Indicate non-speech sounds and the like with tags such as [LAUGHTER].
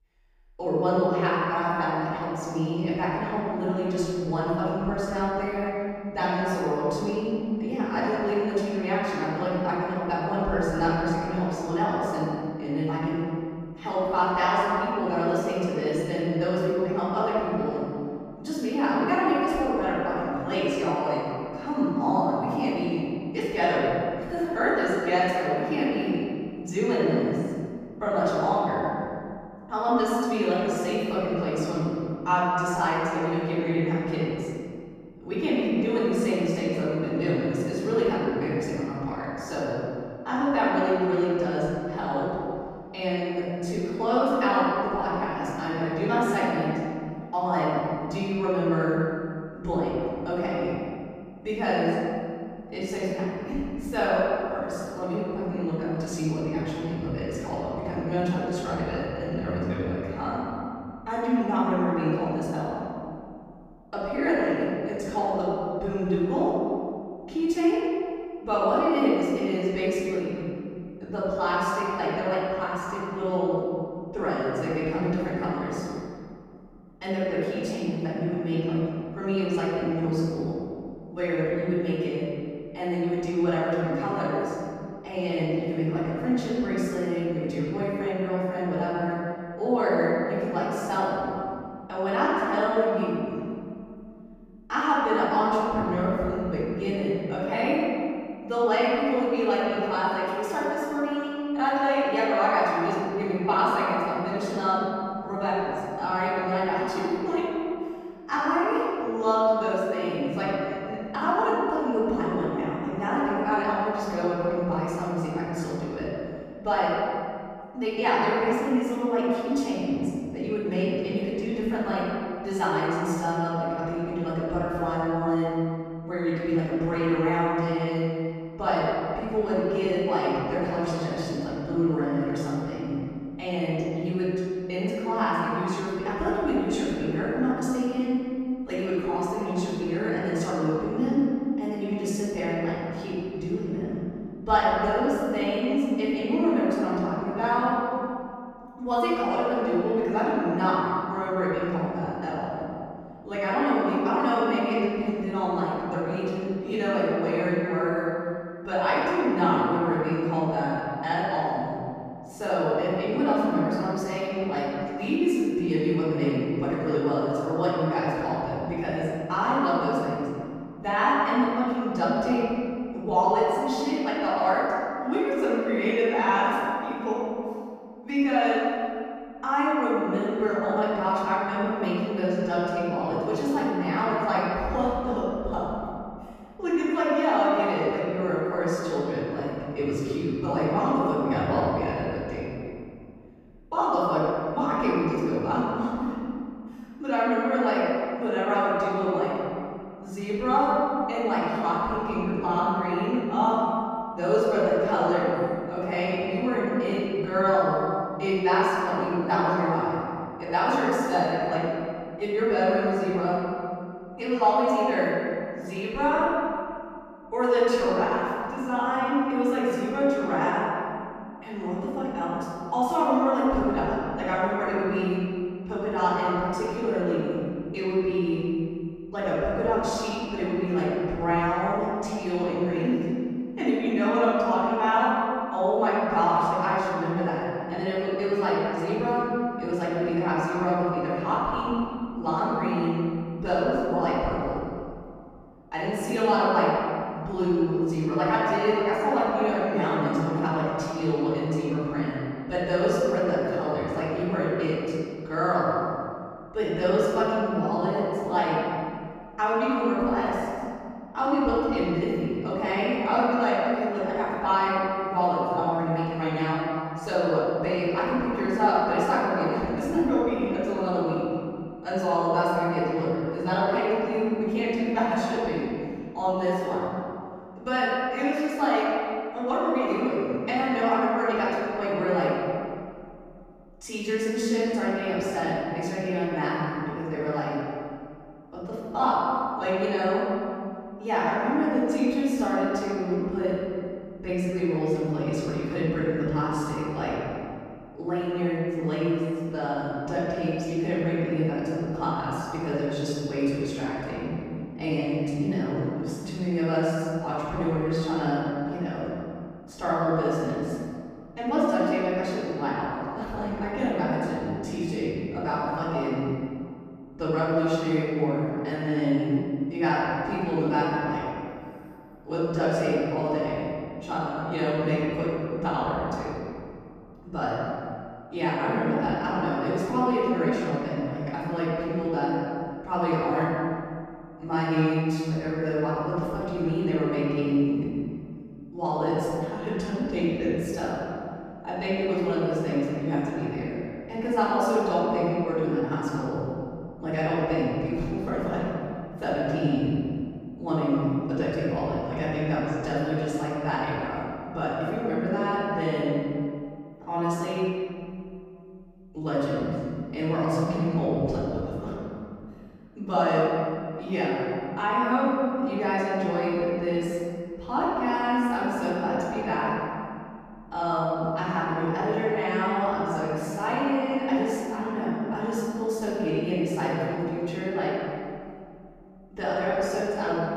or one little hack that i found that helps me if that can help literally just one fucking person out there that means the world to me yeah i just believe in the chain reaction i feel like if i can help that one person that person can help someone else and and if i can help 5000 people that are listening to this then those people can help other people and just yeah we got to make this world a better fucking place y'all like come on we can't be it's ghetto Earth is ghetto. We can't be doing this for much longer. I want this to be like a safe fucking place when I decide to, you know, get married and have kids. We can't be doing these same mistakes that we've been doing. It's it's really kind of embarrassing on our part. So I hope that really, really does help. And to close out the podcast, I'm gonna do my segment on Do You Remember Blank? Okay. Because it just makes me happy. So first, let me fucking look up to see what the actual name of it is called because I'm gonna try to describe it, and everyone's gonna be like, "Huh?" I do not remember being called this at all. Apparently, it's called the Boondoggle keychain. But what it is is basically the plastic, like they're like plastic little threads, like they come in different colors, and they're the keychains that you would make. Like for me, it was like in middle school where you would make it. And then you would do whatever different colors, and you can make it like a friendship bracelet. You can give it to your boyfriend, girlfriend, whatever. Or you could like sell them. And when I tell you, I have been an entrepreneur from the beginning, okay? The way people would be like in class, like, can you start this for me? And I'd be like, yeah, girl, I got you. Just give me five seconds. I'm finishing up Rebecca's. All right. And then I got you. Like, I loved those things. Like, I want to fucking go buy one now. Like, now that I think about it, I want to just go and fucking buy some and see if I can still do it. But they, yeah, they were basically these little like keychains that you would make and you could do different like designs and stuff. Like, I think you can do like a butterfly one where you could be like a braid around it. But people would give like their color suggestions, like blue and red or something. And you would, in class, like use your, I feel like you would use your finger, if I'm not mistaken. Like you would cross them and use your finger and then start looping them. And then you could just sit there and like keep doing them. But those things, if anyone remembers what I'm talking about, was it called a Bendugal? Because I do not remember it being called that at all. Like I don't know what we, I don't know, maybe it depended on like the region, you know, like where you were, but I do not remember it being called that at all. So, if anyone else remembers what I'm saying, like, please DM me what the name fucking really was or what you guys called them because I love those things. That and the fucking duct tape wallets and shit, like the art, we're some creative ass people because I remember, oh my gosh, I remember making those duct tape wallets, which is like, now it's like, what the fuck? Like it's like yeah I get it like we were of course children like it was cute but like why the fuck we got a wallet made out of duct tape why the fuck why can't we just go buy a wallet but I remember like whenever I would do them like zebra and like hot pink and lime green uh, oh, those were the colors okay you were an it girl if that's what you that was your vibe if that was your aesthetic like if your bedroom was zebra it was always either zebra. Or the giraffe design. It was like zebra, giraffe, and what the fuck else? Also, I remember like polka dot. Like, I remember it would be polka dot, and particularly it would be like a polka dot sheet, but it would be like brown, teal, and green. [LAUGHS] and if you know what I'm talking about, oh my gosh, like I just remember that. And then it, w- it was like for zebra, it was like you would either have zebra with either hot pink, lime green, both, or like purple. I didn't see a lot of like. Blue zebra, like I did, like I saw, like you know, every now and then someone would have like teal and zebra print, but those were the colors, like you were an it, girl. But those fucking wallets, like I would be doing requests, I would be booked and busy. Okay, I would be like, okay, look, I got five wallets that I'm already making right now, so babe, I can pick yours up, but it's not gonna be, en- it's not gonna be until another week until that's gonna get delivered. Is that okay with you? We can't do fast shipping on this one. But it was just like, like, what were we doing? And I know, I remember it got to the point where like teachers and shit started getting upset. They started getting like mad because they were like, what the fuck? Like, you know. Yeah, I remember the teachers started to put basically rules in place where you couldn't bring the plastic like lanyards, lace, the duct tapes. You couldn't bring any of that to the class because it was just way too distracting. And, you know, it was too many of us entrepreneurs trying to, you know, start a whole business. And plus duct tape, like that shit is loud. [LAUGHS] like I can't imagine teaching about fucking the Revolutionary War. And then you got people in the back like with duct tape all day trying to, you know, make a quick dollar or two. But yeah, I remember that. I don't know. It was probably a generational thing. Like I feel like people that probably aren't my age like they're gonna be like what the fuck do you mean they were making wallets out of duct tape and stuff i think it was one of those things like you had to be there and because i also don't think people were doing that in high school like i don't think people were like 17 wanting a duct tape wallet like i think that was definitely just like that era but if you remember that then honestly legend and we're also getting old like what the fuck but yeah i hope you guys enjoyed this podcast i'm so glad to be back um i have a new editor now i'm so excited i just i don't know i just feel so giddy and excited for the future like the other episodes i